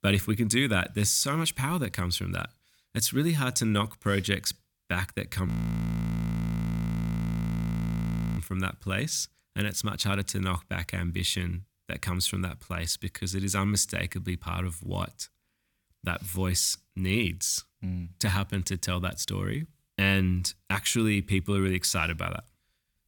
but if we can do that there's so much power that comes from that it's really hard to knock projects back that come from that place and it's much harder to knock back ambition that comes from that place because it is unmistakably part of what that voice needs mm. to happen to tell that story and actually people are really excited about that